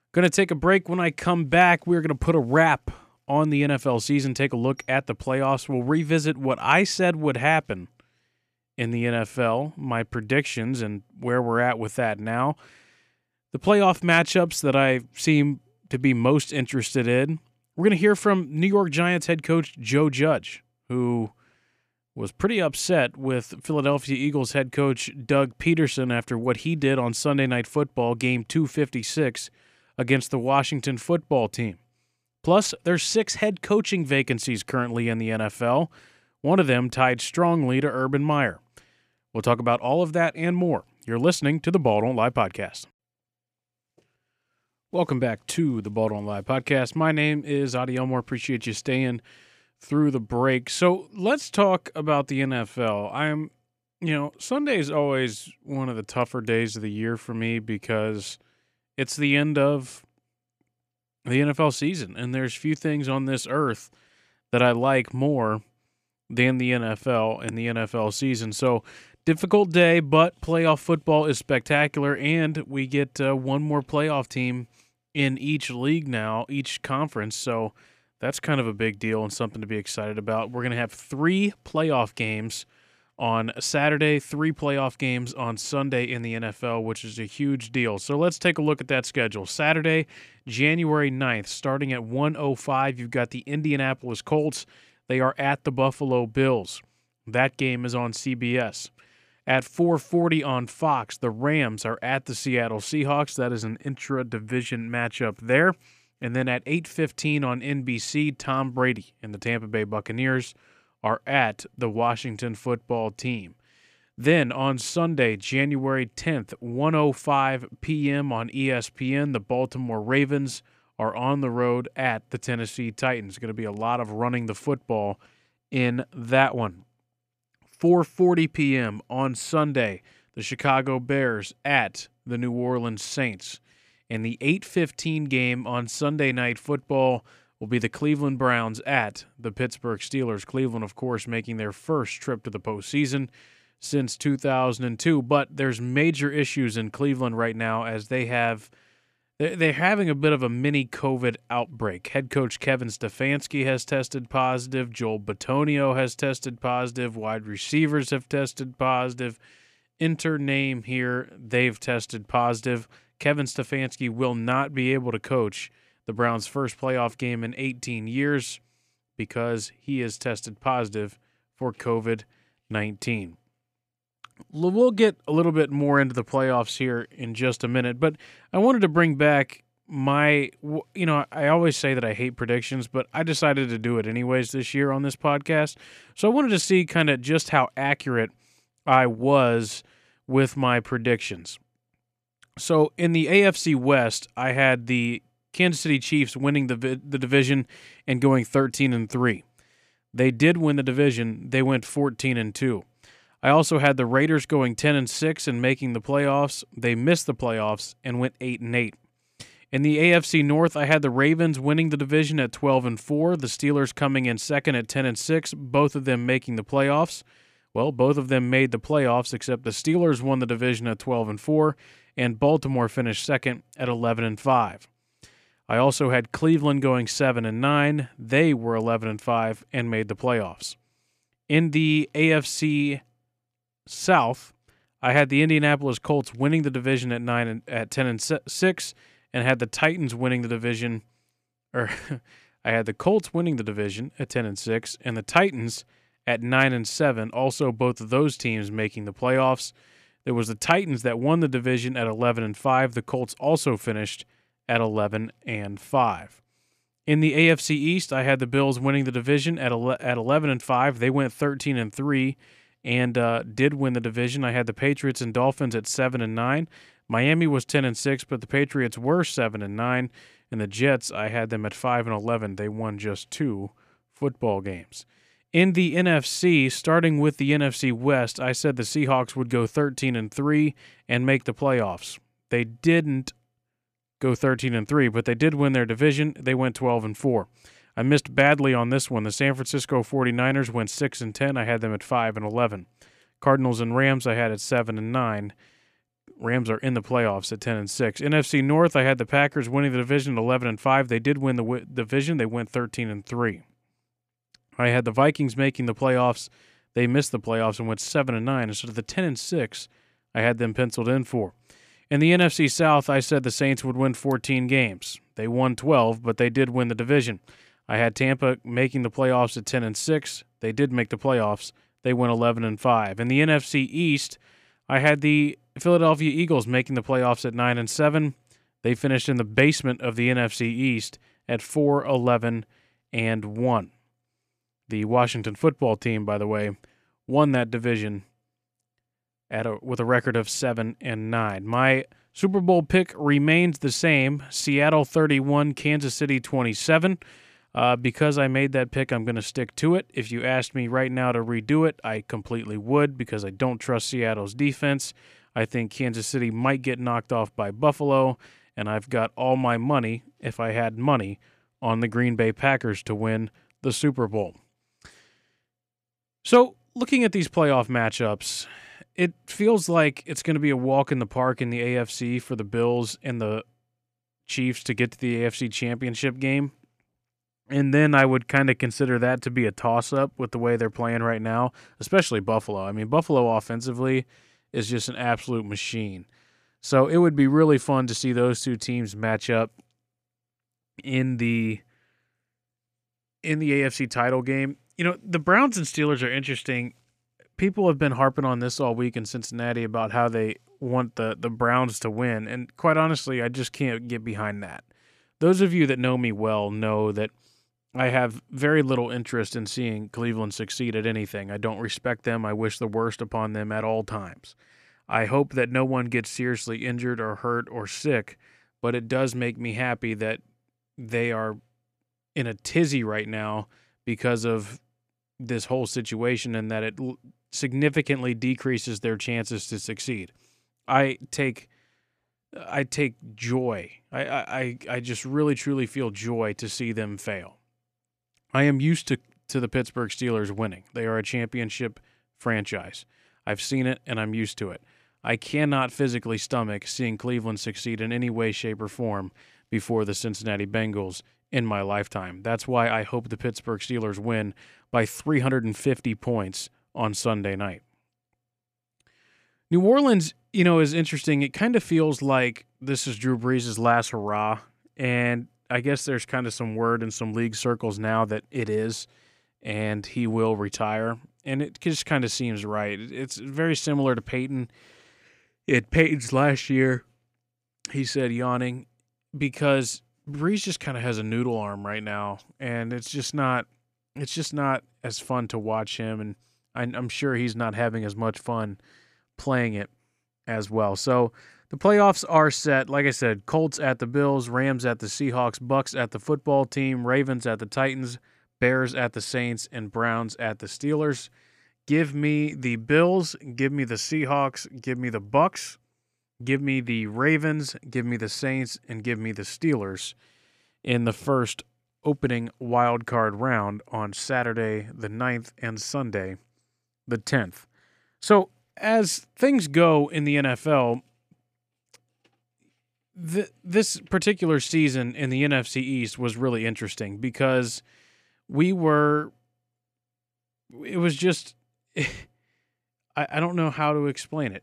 Going to take a break when I come back. We're going to put a wrap on the NFL season, take a look at the playoffs. We'll revisit what I said would happen in the NFL, my predictions, and where we're at with that now. The playoff matchups that I seem to be most interested in. We're going to hear from New York Giants head coach Joe Judge, who was pretty upset with Philadelphia Eagles head coach Doug Peterson after what he did on Sunday Night Football, game 256 against the Washington football team. Plus, there's six head coaching vacancies currently in the NFL, one of them tied strongly to Urban Meyer. We'll talk about all of that and more. You're listening to the Baldwin Live Podcast. Welcome back to the Baldwin Live Podcast. My name is Adi Elmore. Appreciate you staying through the break. So let's talk about the NFL. I'm you know, Sunday is always one of the tougher days of the year for me because it's the end of the NFL season, and there's few things on this earth that I like more than the NFL and the NFL season. So, difficult day, but playoff football is spectacular, and we get uh, one more playoff team in each league now, each conference. So, that's kind of a big deal and something to be excited about. We're going to have three playoff games on Saturday, three playoff games on Sunday in the NFL, which is a huge deal. So let's take a look at that schedule. Saturday, January 9th, starting at 1:05, you've got the Indianapolis Colts. They are at the Buffalo Bills. That game is on CBS. At 4:40 on Fox, the Rams are at the Seattle Seahawks. That is an intra-division matchup there. And then at 8:15 on NBC, Tom Brady and the Tampa Bay Buccaneers are at the washington football team then on sunday january 10th 105 p.m on espn the baltimore ravens are on the road at the tennessee titans going to be a lot of running the football in that one 4.40 p.m on sunday the chicago bears at the new orleans saints and the 8.15 game on sunday night football Will be the Cleveland Browns at the Pittsburgh Steelers. Cleveland, of course, making their first trip to the postseason since 2002. But there's major issues in Cleveland right now, as they have they're having a bit of a mini COVID outbreak. Head coach Kevin Stefanski has tested positive. Joel Batonio has tested positive. Wide receivers have tested positive. Enter name here. They've tested positive. Kevin Stefanski will not be able to coach the browns' first playoff game in 18 years because he has tested positive for covid-19 we'll get a little bit more into the playoffs here in just a minute but i wanted to bring back my you know i always say that i hate predictions but i decided to do it anyways this year on this podcast so i wanted to see kind of just how accurate i was with my predictions so in the afc west i had the kansas city chiefs winning the, the division and going 13 and 3 they did win the division they went 14 and 2 i also had the raiders going 10 and 6 and making the playoffs they missed the playoffs and went 8 and 8 in the afc north i had the ravens winning the division at 12 and 4 the steelers coming in second at 10 and 6 both of them making the playoffs well both of them made the playoffs except the steelers won the division at 12 and 4 and baltimore finished second at 11 and 5 I also had Cleveland going 7 and 9, they were 11 and 5 and made the playoffs. In the AFC South, I had the Indianapolis Colts winning the division at 9 and at 10 and 6 and had the Titans winning the division or I had the Colts winning the division at 10 and 6 and the Titans at 9 and 7 also both of those teams making the playoffs. There was the Titans that won the division at 11 and 5, the Colts also finished at 11 and 5 in the afc east i had the bills winning the division at at 11 and 5 they went 13 and 3 and uh, did win the division i had the patriots and dolphins at 7 and 9 miami was 10 and 6 but the patriots were 7 and 9 and the jets i had them at 5 and 11 they won just two football games in the nfc starting with the nfc west i said the seahawks would go 13 and 3 and make the playoffs they didn't Go 13 and 3, but they did win their division. They went 12 and 4. I missed badly on this one. The San Francisco 49ers went 6 and 10. I had them at 5 and 11. Cardinals and Rams. I had at 7 and 9. Rams are in the playoffs at 10 and 6. NFC North. I had the Packers winning the division at 11 and 5. They did win the w- division. They went 13 and 3. I had the Vikings making the playoffs. They missed the playoffs and went 7 and 9 instead so of the 10 and 6. I had them penciled in for in the nfc south i said the saints would win 14 games they won 12 but they did win the division i had tampa making the playoffs at 10 and 6 they did make the playoffs they went 11 and 5 in the nfc east i had the philadelphia eagles making the playoffs at 9 and 7 they finished in the basement of the nfc east at 4 11 and 1 the washington football team by the way won that division at a, with a record of 7 and 9. my super bowl pick remains the same, seattle 31, kansas city 27. Uh, because i made that pick, i'm going to stick to it. if you asked me right now to redo it, i completely would because i don't trust seattle's defense. i think kansas city might get knocked off by buffalo. and i've got all my money, if i had money, on the green bay packers to win the super bowl. so looking at these playoff matchups, it feels like it's going to be a walk in the park in the AFC for the Bills and the Chiefs to get to the AFC Championship game. And then I would kind of consider that to be a toss up with the way they're playing right now, especially Buffalo. I mean, Buffalo offensively is just an absolute machine. So, it would be really fun to see those two teams match up in the in the AFC title game. You know, the Browns and Steelers are interesting People have been harping on this all week in Cincinnati about how they want the, the Browns to win. And quite honestly, I just can't get behind that. Those of you that know me well know that I have very little interest in seeing Cleveland succeed at anything. I don't respect them. I wish the worst upon them at all times. I hope that no one gets seriously injured or hurt or sick, but it does make me happy that they are in a tizzy right now because of this whole situation and that it. Significantly decreases their chances to succeed. I take, I take joy. I, I, I just really, truly feel joy to see them fail. I am used to, to the Pittsburgh Steelers winning. They are a championship franchise. I've seen it and I'm used to it. I cannot physically stomach seeing Cleveland succeed in any way, shape, or form before the Cincinnati Bengals in my lifetime. That's why I hope the Pittsburgh Steelers win by 350 points. On Sunday night, New Orleans, you know, is interesting. It kind of feels like this is Drew Brees' last hurrah, and I guess there's kind of some word in some league circles now that it is, and he will retire. And it just kind of seems right. It's very similar to Peyton. It Peyton's last year, he said, yawning, because Brees just kind of has a noodle arm right now, and it's just not, it's just not as fun to watch him and i'm sure he's not having as much fun playing it as well. so the playoffs are set, like i said. colts at the bills, rams at the seahawks, bucks at the football team, ravens at the titans, bears at the saints, and browns at the steelers. give me the bills, give me the seahawks, give me the bucks, give me the ravens, give me the saints, and give me the steelers. in the first opening wild card round on saturday, the 9th, and sunday, the 10th. So, as things go in the NFL, th- this particular season in the NFC East was really interesting because we were, it was just, I-, I don't know how to explain